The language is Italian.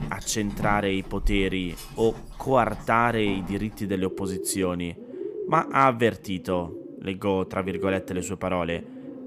accentrare i poteri o coartare i diritti delle opposizioni, ma ha avvertito, leggo tra virgolette le sue parole,